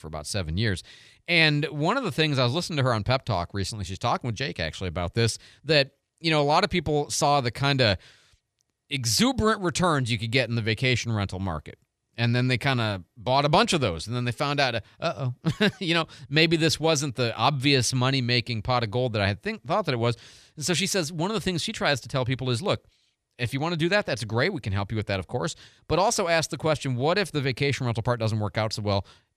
about seven years. And one of the things I was listening to her on pep talk recently. She's talking with Jake actually about this, that, you know, a lot of people saw the kind of exuberant returns you could get in the vacation rental market. And then they kind of bought a bunch of those. And then they found out, uh oh, you know, maybe this wasn't the obvious money making pot of gold that I had th- thought that it was. And so she says, one of the things she tries to tell people is look, if you want to do that, that's great. We can help you with that, of course. But also ask the question, what if the vacation rental part doesn't work out so well?